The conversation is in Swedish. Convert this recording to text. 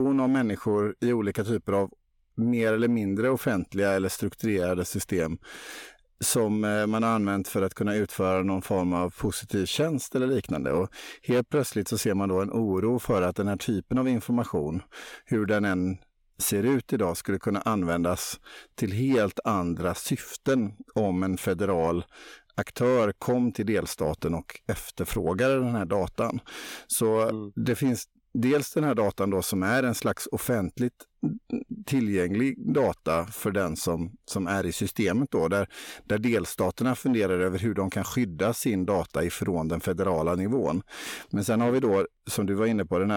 om människor i olika typer av mer eller mindre offentliga eller strukturerade system som man har använt för att kunna utföra någon form av positiv tjänst eller liknande. Och helt plötsligt så ser man då en oro för att den här typen av information, hur den än ser ut idag, skulle kunna användas till helt andra syften om en federal aktör kom till delstaten och efterfrågade den här datan. Så det finns... Dels den här datan då som är en slags offentligt tillgänglig data för den som, som är i systemet. Då, där, där delstaterna funderar över hur de kan skydda sin data ifrån den federala nivån. Men sen har vi då, som du var inne på, den